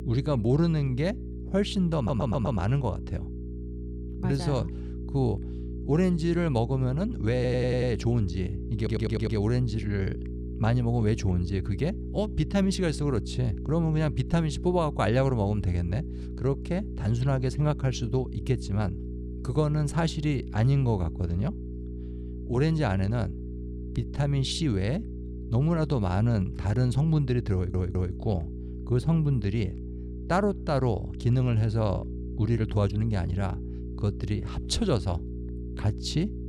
우리가 모르는 게 훨씬 더 많은 것 같아요. 맞아요. 그래서 그 오렌지를 먹으면은 왜 좋은지, 이게 오렌지를 많이 먹으면 왜 좋은지, 그게 어 비타민 C가 있어 그렇지. 그러면 그냥 비타민 C 뽑아갖고 알약으로 먹으면 되겠네. 그렇게 단순하게 생각할 수도 있겠지만. 그거는 사실이 아닌 것 같거든요. 오렌지 안에는 비타민C 외에 너무나도 많은 다른 성분들이 들어있고, 그 성분들이 따로따로 기능을 해서 우리를 도와주는 게 아니라, 그것들이 합쳐져서 같이